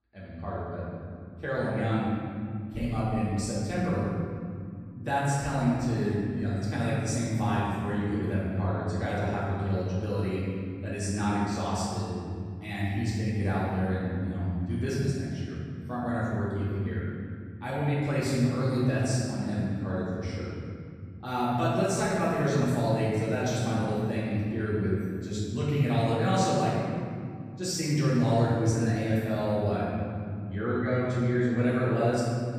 Evan Carter, but Carolyn Young came up in September. That's telling to, you know, that's kind of like the same vibe of where you get with Evan Carter. It's a guy that'll have rookie eligibility that is not exhausted. And he's going to get out there and you know do business next year. Front runner for rookie of the year. I will be placing early bets on Evan Carter for sure. Uh, but let's talk about the Arizona Fall League. So that's just my little thing here with just looking at all the and also like just seeing Jordan Lawler who was in the AFL what a year ago, two years or whatever it was,